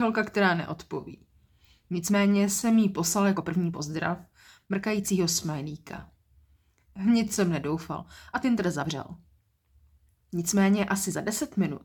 která neodpoví. Nicméně jsem jí poslal jako první pozdrav mrkajícího smajlíka. Nic jsem nedoufal a Tinder zavřel. Nicméně asi za 10